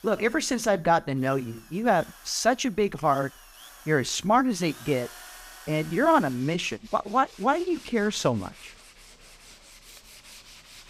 look, ever since I've gotten to know you, you have such a big heart. You're as smart as they get, and you're on a mission. Why, why, why do you care so much?